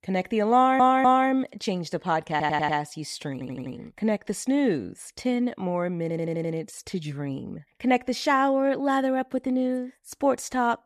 connect the alarm change the podcast you stream connect the snooze 10 more minutes to dream connect the shower lather up with the news sports talk